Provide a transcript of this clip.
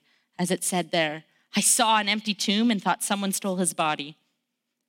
as it said there i saw an empty tomb and thought someone stole his body